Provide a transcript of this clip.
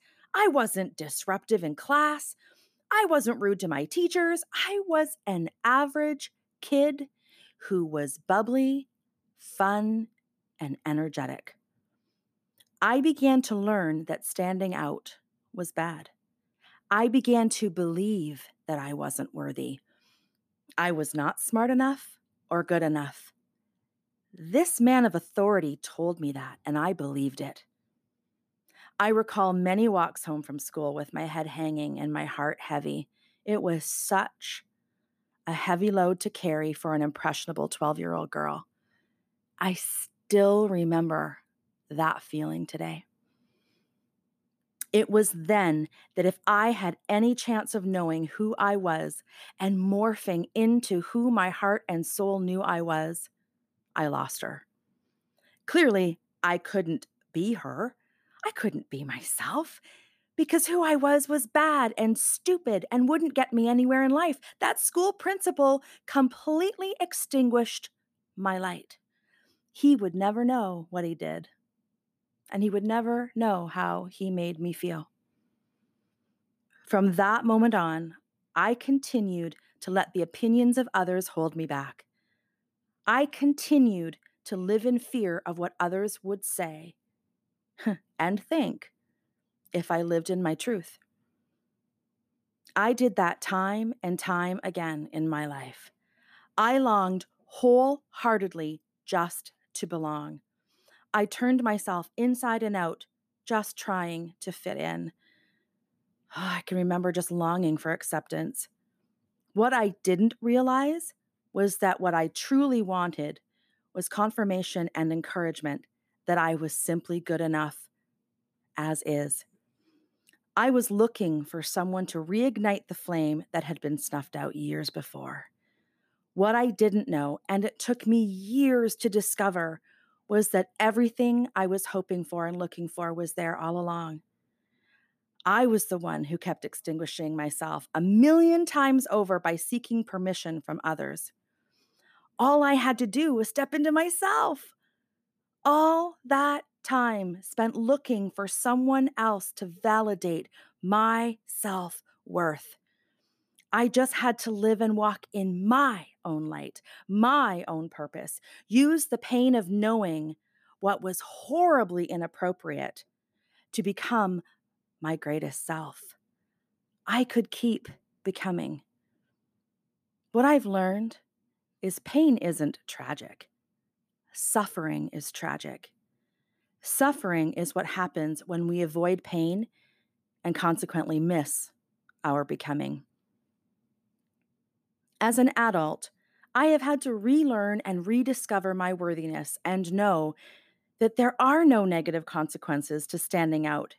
I wasn't disruptive in class. I wasn't rude to my teachers. I was an average kid who was bubbly, fun and energetic i began to learn that standing out was bad i began to believe that i wasn't worthy i was not smart enough or good enough this man of authority told me that and i believed it i recall many walks home from school with my head hanging and my heart heavy it was such a heavy load to carry for an impressionable 12-year-old girl i Still remember that feeling today. It was then that if I had any chance of knowing who I was and morphing into who my heart and soul knew I was, I lost her. Clearly, I couldn't be her. I couldn't be myself, because who I was was bad and stupid and wouldn't get me anywhere in life. That school principal completely extinguished my light. He would never know what he did, and he would never know how he made me feel. From that moment on, I continued to let the opinions of others hold me back. I continued to live in fear of what others would say and think if I lived in my truth. I did that time and time again in my life. I longed wholeheartedly just. To belong, I turned myself inside and out just trying to fit in. Oh, I can remember just longing for acceptance. What I didn't realize was that what I truly wanted was confirmation and encouragement that I was simply good enough, as is. I was looking for someone to reignite the flame that had been snuffed out years before. What I didn't know, and it took me years to discover, was that everything I was hoping for and looking for was there all along. I was the one who kept extinguishing myself a million times over by seeking permission from others. All I had to do was step into myself. All that time spent looking for someone else to validate my self worth. I just had to live and walk in my. Own light, my own purpose, use the pain of knowing what was horribly inappropriate to become my greatest self. I could keep becoming. What I've learned is pain isn't tragic, suffering is tragic. Suffering is what happens when we avoid pain and consequently miss our becoming. As an adult, I have had to relearn and rediscover my worthiness and know that there are no negative consequences to standing out